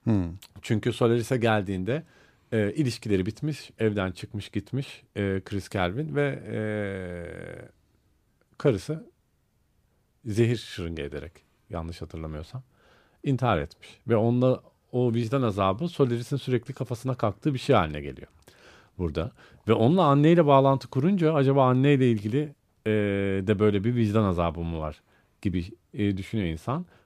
Hmm. Çünkü Solaris'e geldiğinde e, ilişkileri bitmiş. Evden çıkmış gitmiş e, Chris Kelvin ve e, karısı zehir şırıngı ederek yanlış hatırlamıyorsam intihar etmiş. Ve onunla o vicdan azabı Solerisin sürekli kafasına kalktığı bir şey haline geliyor burada. Ve onunla anneyle bağlantı kurunca acaba anneyle ilgili... ...de böyle bir vicdan azabı mı var... ...gibi düşünüyor insan.